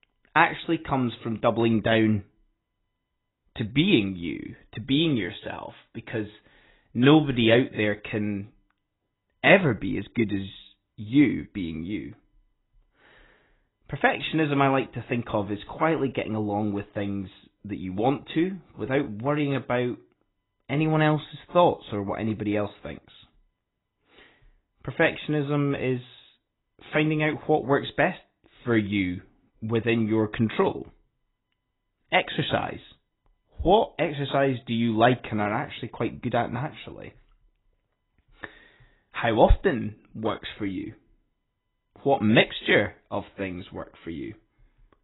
actually comes from doubling down to being you, to being yourself, because nobody out there can ever be as good as you being you. Perfectionism I like to think of is quietly getting along with things that you want to without worrying about anyone else's thoughts or what anybody else thinks. Perfectionism is finding out what works best for you within your control. Exercise. What exercise do you like and are actually quite good at naturally? How often works for you? What mixture of things work for you?